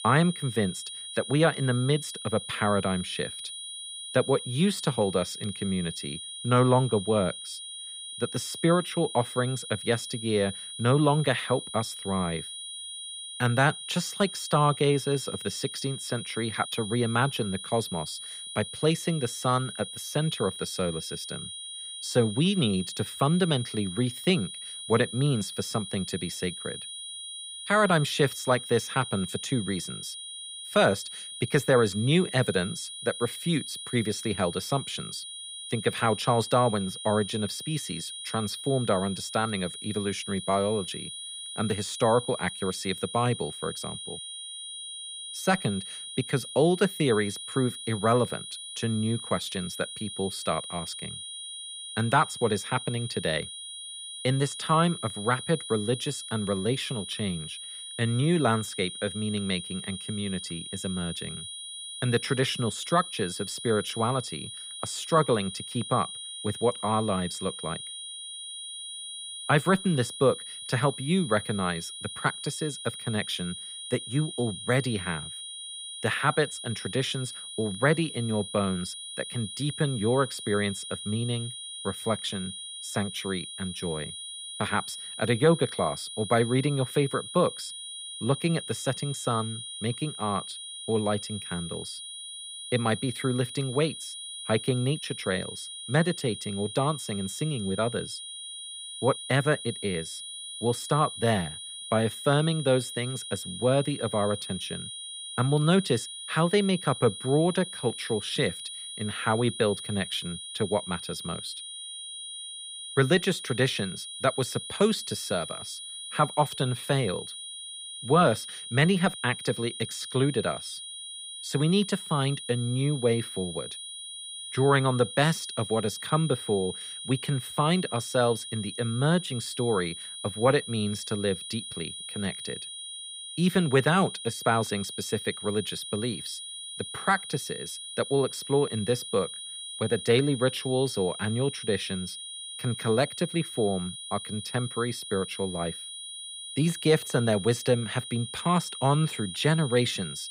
I am convinced that we are in the midst of a paradigm shift, that what used to hold us in community no longer works, that the spiritual offerings of yesteryear no longer help us thrive. And that, just like stargazers of the 16th century had to reimagine the cosmos by placing the sun at the center of the solar system, so we need to fundamentally rethink what it means for something to be sacred. Paradigm shifts like this happen for two reasons. First, because there is new evidence that refutes previously held assumptions. Think of how Charles Darwin's Origin of Species transformed our understanding of evolutionary biology. And the historical accuracy of the Bible, for example. Second, because older theories prove irrelevant to new questions that people start asking. And that's what is happening today. In this time of rapid religious and relational change, a new landscape of meaning making and community is emerging. And the traditional structures of spirituality are struggling to keep up with what our lives look like. I've written this book to help you recognize the practices of connection that you already have, the habits and traditions already in your bones that can deepen your experience of meaning, reflection, sanctuary, and joy. Perhaps at a yoga class or by reading your favorite books, looking at the setting sun, making art, or lighting candles. It might be through lifting weights, hiking nature trails, meditating or dancing and singing with others. Whatever it is, we'll start there by affirming those things as worthy of our attention, and we'll notice how they make up a broader cultural shift in how we build connection to what matters most. Religious traditions that were supposed to serve us have often failed. Worse, many have actively excluded us. So we need to find a new way forward. Drawing on the best of what has come before, we can find ourselves in the emerging story of what it means to live deeply connected. Even without espousing specific religious beliefs, the practices that we'll explore in this book, whether daily rituals or annual traditions, can collectively form our contemporary spiritual life. These gifts and their wisdom have been passed on through generations.